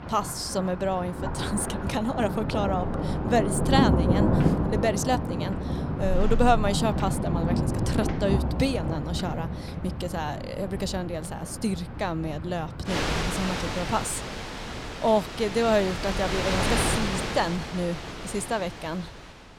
pass som är bra inför Transkran för att klara av bergsträningen, eller bergslöpningen. Och då behöver man ju köra pass där man verkligen ska trötta ut benen och köra mycket så här, jag brukar köra en del så här styrka med löpning och lite sådana typer av pass. Och det har gjort att jag blivit ganska sliten nu sista veckan.